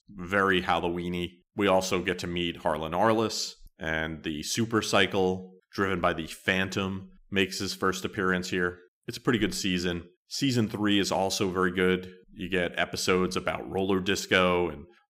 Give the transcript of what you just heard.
very hallowe'en-y. we also get to meet harlan arlis and the super cycle, driven by the phantom, makes his first appearance here. it's a pretty good season. season three is also very good. you get episodes about roller disco and